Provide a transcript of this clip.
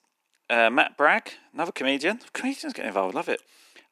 Uh, Matt Bragg, another comedian. Comedians get involved. Love it.